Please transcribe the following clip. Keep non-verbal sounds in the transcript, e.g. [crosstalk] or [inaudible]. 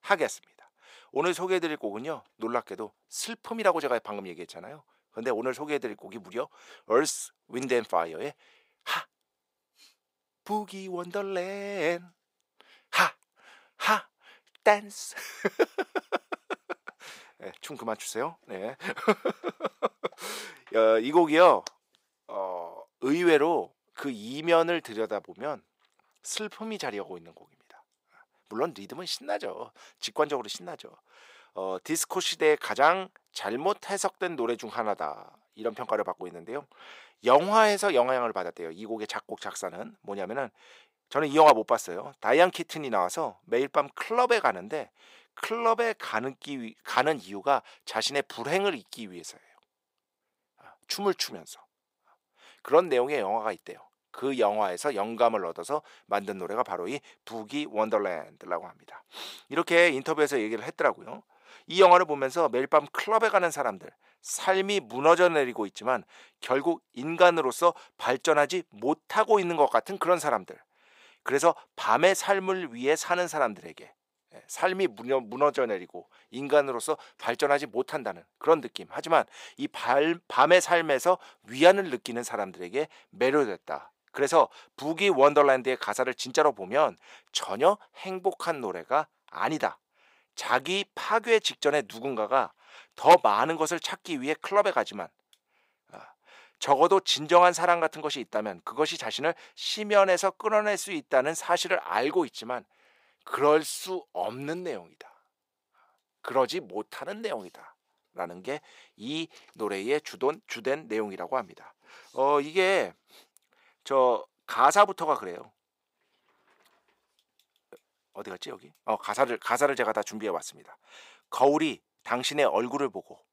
하겠습니다. 오늘 소개해드릴 곡은요. 놀랍게도 슬픔이라고 제가 방금 얘기했잖아요. 근데 오늘 소개해드릴 곡이 무려 Earth, Wind and Fire의 하! 북이 원더랜. 하, 하, 댄스. [laughs] 네, 춤 그만 주세요. 네. [laughs] 어, 이 곡이요, 어, 의외로 그 이면을 들여다보면 슬픔이 자리하고 있는 곡입니다. 물론 리듬은 신나죠. 직관적으로 신나죠. 어, 디스코 시대에 가장 잘못 해석된 노래 중 하나다. 이런 평가를 받고 있는데요. 영화에서 영향을 받았대요. 이 곡의 작곡, 작사는. 뭐냐면은, 저는 이 영화 못 봤어요. 다이안 키튼이 나와서 매일 밤 클럽에 가는데, 클럽에 가는, 기위, 가는 이유가 자신의 불행을 잊기 위해서예요. 춤을 추면서. 그런 내용의 영화가 있대요. 그 영화에서 영감을 얻어서 만든 노래가 바로 이 북이 원더랜드라고 합니다. 이렇게 인터뷰에서 얘기를 했더라고요. 이 영화를 보면서 매일 밤 클럽에 가는 사람들, 삶이 무너져내리고 있지만 결국 인간으로서 발전하지 못하고 있는 것 같은 그런 사람들. 그래서 밤의 삶을 위해 사는 사람들에게 삶이 무너, 무너져내리고 인간으로서 발전하지 못한다는 그런 느낌. 하지만 이 발, 밤의 삶에서 위안을 느끼는 사람들에게 매료됐다. 그래서 북이 원더랜드의 가사를 진짜로 보면 전혀 행복한 노래가 아니다. 자기 파괴 직전에 누군가가 더 많은 것을 찾기 위해 클럽에 가지만, 적어도 진정한 사랑 같은 것이 있다면, 그것이 자신을 시면에서 끌어낼수 있다는 사실을 알고 있지만, 그럴 수 없는 내용이다. 그러지 못하는 내용이다. 라는 게이 노래의 주된, 주된 내용이라고 합니다. 어, 이게, 저, 가사부터가 그래요. 어디 갔지, 여기? 어, 가사를, 가사를 제가 다 준비해 왔습니다. 거울이, 당신의 얼굴을 보고,